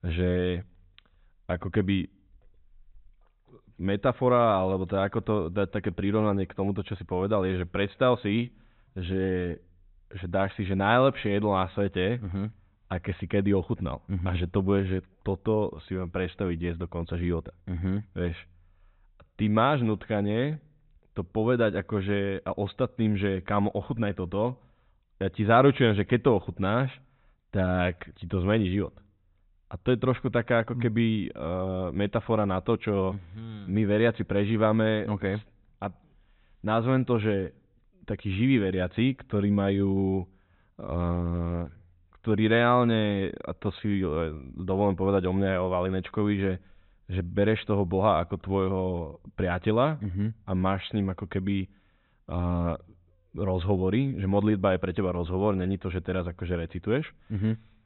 že ako keby metafora, alebo to, to, také prirovnanie k tomuto, čo si povedal, je, že predstav si, že že dáš si že najlepšie jedlo na svete uh-huh. a ke si kedy ochutnal. Uh-huh. A že to bude, že toto si vám predstaviť jesť do konca života. A uh-huh. ty máš nutkanie, to povedať akože a ostatným, že kam ochutnaj toto, ja ti záručujem, že keď to ochutnáš, tak ti to zmení život. A to je trošku taká ako keby uh, metafora na to, čo uh-huh. my veriaci prežívame. Okay. S, a názvem to, že takí živý veriaci, ktorí majú uh, ktorí reálne, a to si dovolím povedať o mne aj o Valinečkovi, že, že bereš toho Boha ako tvojho priateľa uh-huh. a máš s ním ako keby uh, rozhovory, že modlitba je pre teba rozhovor, není to, že teraz akože recituješ.